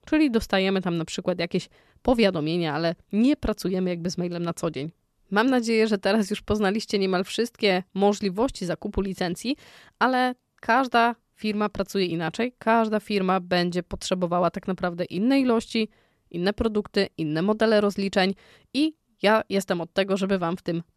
Czyli dostajemy tam na przykład jakieś powiadomienia, ale nie pracujemy jakby z mailem na co dzień. Mam nadzieję, że teraz już poznaliście niemal wszystkie możliwości zakupu licencji, ale każda firma pracuje inaczej, każda firma będzie potrzebowała tak naprawdę innej ilości, inne produkty, inne modele rozliczeń, i ja jestem od tego, żeby Wam w tym